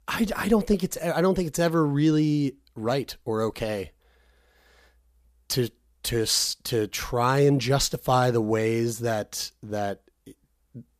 I I don't think it's I don't think it's ever really right or okay to, to to try and justify the ways that that